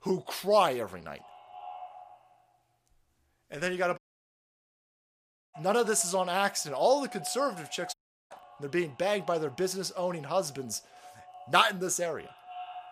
who cry every night. And then you got a bunch None of this is on accident. All the conservative chicks hot. They're being bagged by their business owning husbands, not in this area.